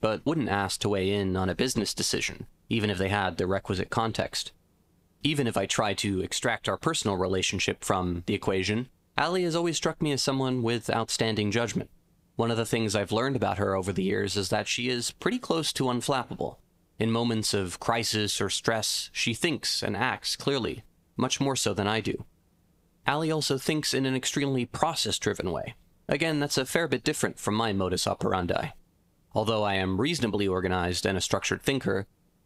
but wouldn't ask to weigh in on a business decision, even if they had the requisite context. Even if I try to extract our personal relationship from the equation, Allie has always struck me as someone with outstanding judgment. One of the things I've learned about her over the years is that she is pretty close to unflappable. In moments of crisis or stress, she thinks and acts clearly, much more so than I do. Allie also thinks in an extremely process driven way again that's a fair bit different from my modus operandi although i am reasonably organized and a structured thinker